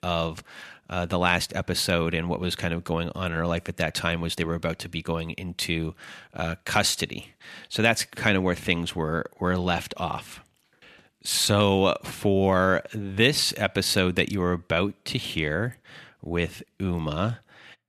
of uh, the last episode. And what was kind of going on in her life at that time was they were about to be going into uh, custody. So that's kind of where things were, were left off. So, for this episode that you are about to hear with Uma